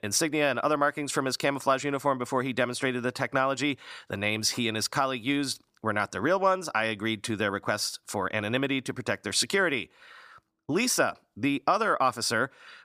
insignia and other markings from his camouflage uniform before he demonstrated the technology the names he and his colleague used were not the real ones. i agreed to their requests for anonymity to protect their security. lisa, the other officer,